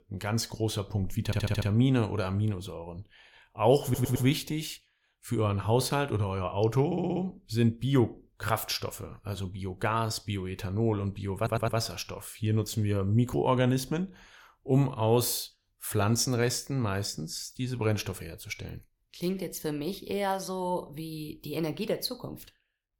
ein ganz großer Punkt, Vitamine oder Aminosäuren. Auch wichtig für euren Haushalt oder euer Auto sind Biokraftstoffe, also Biogas, Bioethanol und Biowasserstoff. Hier nutzen wir Mikroorganismen, um aus Pflanzenresten meistens diese Brennstoffe herzustellen. Klingt jetzt für mich eher so wie die Energie der Zukunft.